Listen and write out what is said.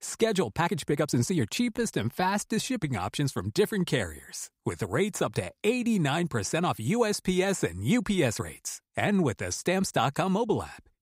Schedule package pickups and see your cheapest and fastest shipping options from different carriers. With rates up to 89% off USPS and UPS rates. And with the Stamps.com mobile app,